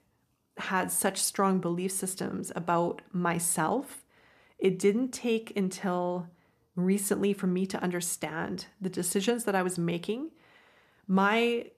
had such strong belief systems about myself, it didn't take until recently for me to understand the decisions that I was making. My